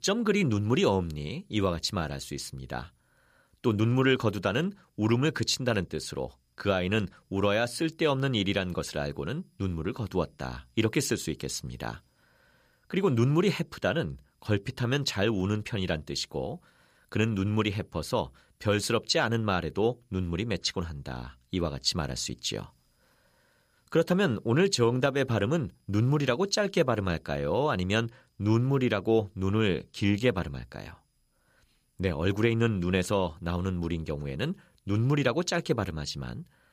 그리 눈물이 없니? 이와 같이 말할 수 있습니다. 또 눈물을 거두다는 울음을 그친다는 뜻으로 그 아이는 울어야 쓸데없는 일이란 것을 알고는 눈물을 거두었다. 이렇게 쓸수 있겠습니다. 그리고 눈물이 헤프다는 걸핏하면 잘 우는 편이란 뜻이고 그는 눈물이 헤퍼서 별스럽지 않은 말에도 눈물이 맺히곤 한다. 이와 같이 말할 수 있지요. 그렇다면 오늘 정답의 발음은 눈물이라고 짧게 발음할까요? 아니면 눈물이라고 눈을 길게 발음할까요? 네 얼굴에 있는 눈에서 나오는 물인 경우에는 눈물이라고 짧게 발음하지만